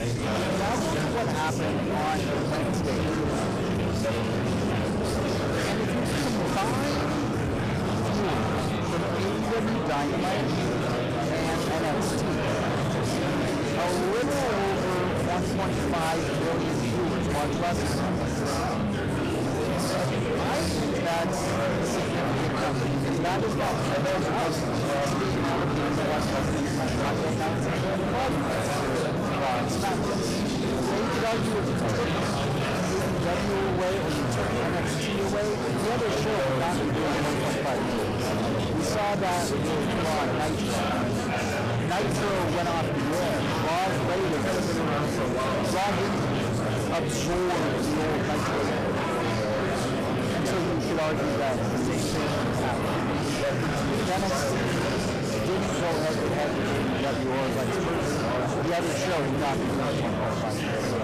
We now go to what happened on Wednesday night. And if you combine viewers from AEW Dynamite and NXT, a little over 1.5 million viewers watch wrestling on Wednesday nights. I think that's a significant number because that is now catching up to the amount of people who watch wrestling on Monday nights and Friday nights for Raw and SmackDown. Now you could argue if you took AEW away or you took NXT away, the other show would not be doing 1.5 million viewers. We saw that with Raw and Nitro when Nitro went off the air. Raw's ratings Raw didn't absorb the old Nitro watchers. And so you could argue that the same thing wouldn't happen here. If NXT didn't go head to head with AEW or vice versa, the other show would not be doing 1.5 million